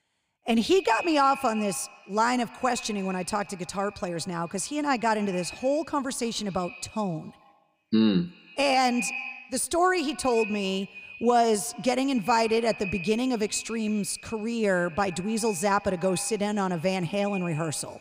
and he got me off on this line of questioning when I talk to guitar players now, because he and I got into this whole conversation about tone, mm. and the story he told me was getting invited at the beginning of Extreme's career by Dweezil Zappa to go sit in on a Van Halen rehearsal,